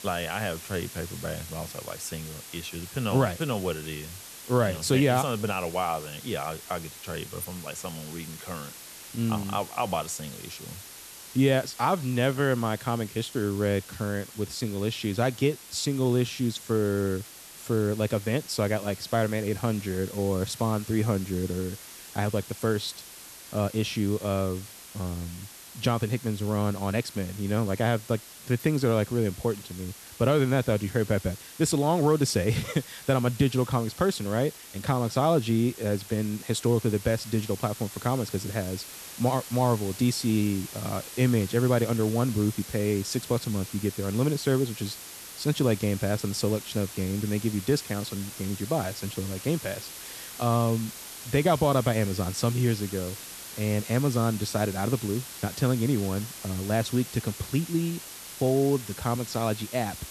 Like I have trade paperbacks, but I also have like single issues, depending on right. depending on what it is right you know so I'm yeah if something's been out a while then yeah I'll I get to trade. but if I'm like someone reading current mm. I'll, I'll, I'll buy the single issue ones yes I've never in my comic history read current with single issues I get single issues for for like events so I got like spider-man 800 or spawn 300 or I have like the first uh, issue of um Jonathan Hickman's run on X Men, you know, like I have like the things that are like really important to me. But other than that, I'll do Harry back, back. This is a long road to say that I'm a digital comics person, right? And Comicsology has been historically the best digital platform for comics because it has Mar- Marvel, DC, uh, Image, everybody under one roof. You pay six bucks a month, you get their unlimited service, which is essentially like Game Pass on the selection of games, and they give you discounts on the games you buy, essentially like Game Pass. Um, they got bought up by Amazon some years ago, and Amazon decided out of the blue, not telling anyone, uh, last week to completely fold the Comixology app